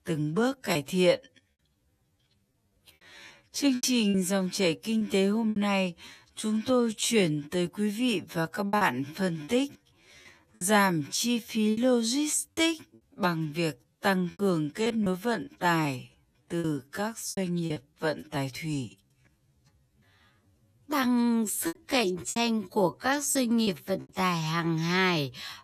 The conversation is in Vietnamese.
từng bước cải thiện. Chương trình Dòng chảy Kinh tế hôm nay chúng tôi chuyển tới quý vị và các bạn phân tích giảm chi phí logistics bằng việc tăng cường kết nối vận tải từ các doanh nghiệp vận tải thủy tăng sức cạnh tranh của các doanh nghiệp vận tải hàng hải,